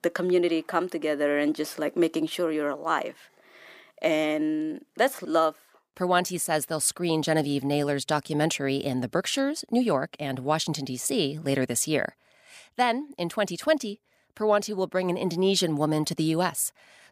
The community come together and just like making sure you're alive, and that's love. Perwanti says they'll screen Genevieve Naylor's documentary in the Berkshires, New York, and Washington, D.C. later this year. Then, in 2020, Perwanti will bring an Indonesian woman to the U.S.